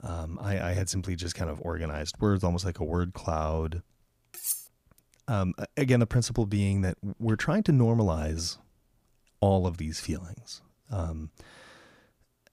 um i i had simply just kind of organized words almost like a word cloud um again the principle being that we're trying to normalize all of these feelings um